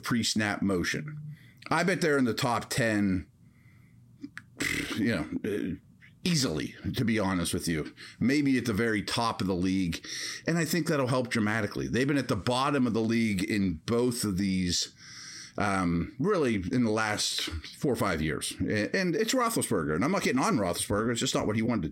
pre-snap motion. I bet they're in the top 10 you know Easily, to be honest with you, maybe at the very top of the league, and I think that'll help dramatically. They've been at the bottom of the league in both of these, um, really, in the last four or five years. And it's Roethlisberger, and I'm not getting on Roethlisberger. It's just not what he wanted to